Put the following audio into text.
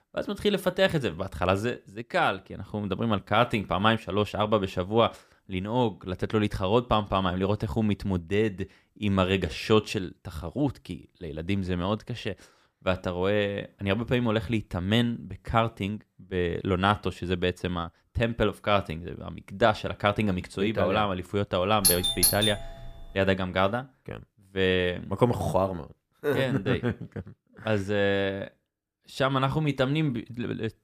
ואז מתחיל לפתח את זה, ובהתחלה זה, זה קל, כי אנחנו מדברים על קארטינג פעמיים, שלוש, ארבע בשבוע, לנהוג, לתת לו להתחרות פעם, פעמיים, לראות איך הוא מתמודד עם הרגשות של תחרות, כי לילדים זה מאוד קשה. ואתה רואה אני הרבה פעמים הולך להתאמן בקארטינג בלונאטו שזה בעצם ה-temple of carting זה המקדש של הקארטינג המקצועי איטליה. בעולם אליפויות העולם בארט, באיטליה. ליד אגם גארדה. כן. ו... מקום מכוחר מאוד. כן די. אז שם אנחנו מתאמנים